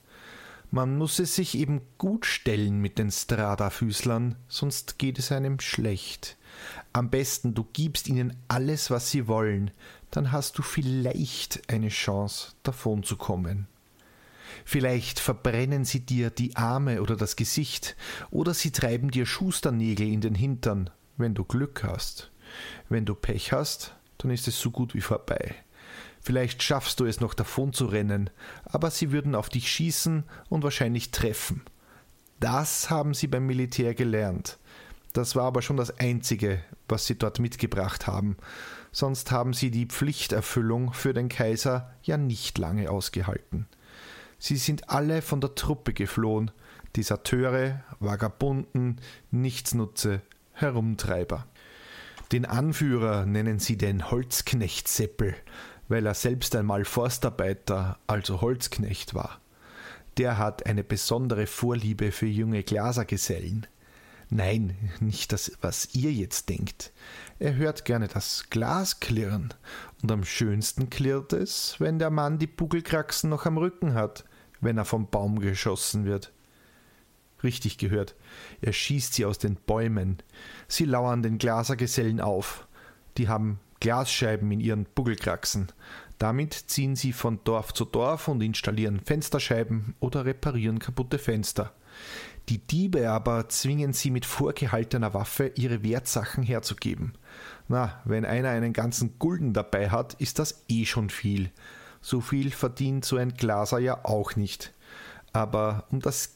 man muss es sich eben gut stellen mit den Stradafüßlern, sonst geht es einem schlecht. Am besten du gibst ihnen alles, was sie wollen. Dann hast du vielleicht eine Chance davonzukommen. Vielleicht verbrennen sie dir die Arme oder das Gesicht oder sie treiben dir Schusternägel in den Hintern. Wenn du Glück hast. Wenn du Pech hast, dann ist es so gut wie vorbei. Vielleicht schaffst du es noch davonzurennen aber sie würden auf dich schießen und wahrscheinlich treffen. Das haben sie beim Militär gelernt. Das war aber schon das Einzige, was sie dort mitgebracht haben. Sonst haben sie die Pflichterfüllung für den Kaiser ja nicht lange ausgehalten. Sie sind alle von der Truppe geflohen Deserteure, Vagabunden, Nichtsnutze, Herumtreiber. Den Anführer nennen sie den Holzknechtsäppel weil er selbst einmal Forstarbeiter, also Holzknecht war. Der hat eine besondere Vorliebe für junge Glasergesellen. Nein, nicht das, was Ihr jetzt denkt. Er hört gerne das Glas klirren, und am schönsten klirrt es, wenn der Mann die Buggelkraxen noch am Rücken hat, wenn er vom Baum geschossen wird. Richtig gehört, er schießt sie aus den Bäumen. Sie lauern den Glasergesellen auf. Die haben Glasscheiben in ihren Buggelkraxen. Damit ziehen sie von Dorf zu Dorf und installieren Fensterscheiben oder reparieren kaputte Fenster. Die Diebe aber zwingen sie mit vorgehaltener Waffe, ihre Wertsachen herzugeben. Na, wenn einer einen ganzen Gulden dabei hat, ist das eh schon viel. So viel verdient so ein Glaser ja auch nicht. Aber um das